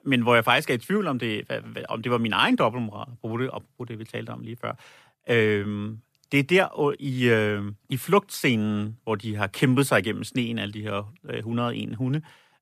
men hvor jeg faktisk er i tvivl om det om det var min egen dobbeltmor det, det vi talte om lige før. Øh, det er der og i øh, i flugtscenen hvor de har kæmpet sig igennem sneen alle de her 101 hunde,